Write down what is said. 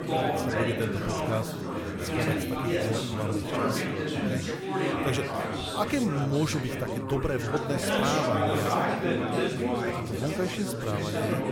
Takže sa bude tento podcast skladať z takých dvoch hlavných častí. Okay? Uh-huh. Takže aké môžu byť také dobré, vhodné správania, takéto vonkajšie správanie